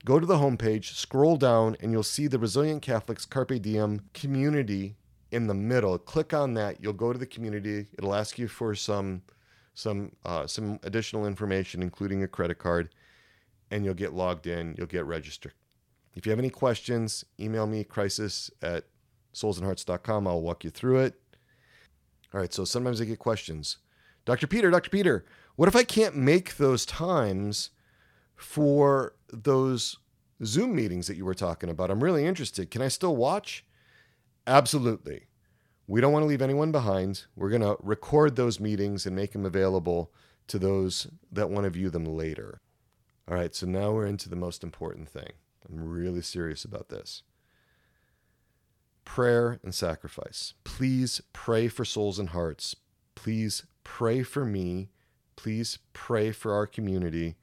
go to the homepage, scroll down, and you'll see the Resilient Catholics Carpe Diem community in the middle. Click on that, you'll go to the community. It'll ask you for some some, uh, some additional information, including a credit card, and you'll get logged in. You'll get registered. If you have any questions, email me crisis at soulsandhearts.com. I'll walk you through it. All right, so sometimes I get questions. Dr. Peter, Dr. Peter, what if I can't make those times for those Zoom meetings that you were talking about? I'm really interested. Can I still watch? Absolutely. We don't want to leave anyone behind. We're going to record those meetings and make them available to those that want to view them later. All right, so now we're into the most important thing. I'm really serious about this. Prayer and sacrifice. Please pray for souls and hearts. Please pray for me. Please pray for our community.